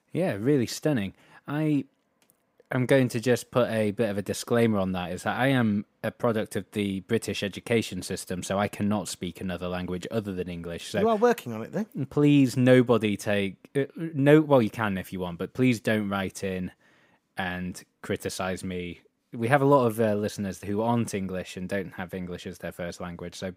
Yeah, really stunning. I. I'm going to just put a bit of a disclaimer on that. Is that I am a product of the British education system, so I cannot speak another language other than English. So You are working on it, then. Please, nobody take no. Well, you can if you want, but please don't write in and criticize me. We have a lot of uh, listeners who aren't English and don't have English as their first language, so